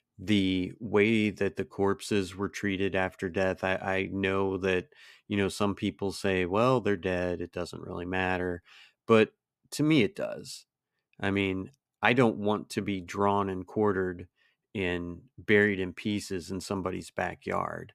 The way that the corpses were treated after death. I, I know that. You know, some people say, "Well, they're dead. It doesn't really matter," but. To me, it does. I mean, I don't want to be drawn and quartered and buried in pieces in somebody's backyard